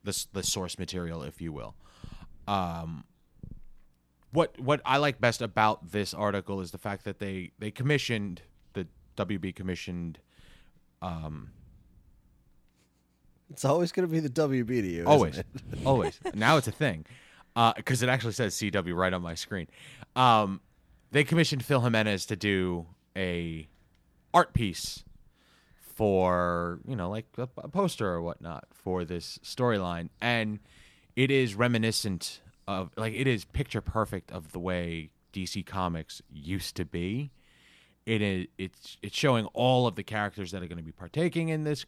the the source material if you will um, what what i like best about this article is the fact that they they commissioned the wb commissioned um it's always going to be the wb to you, always isn't it? always now it's a thing because uh, it actually says cw right on my screen um, they commissioned phil jimenez to do a art piece for you know like a, a poster or whatnot for this storyline and it is reminiscent of like it is picture perfect of the way dc comics used to be it is it's, it's showing all of the characters that are going to be partaking in this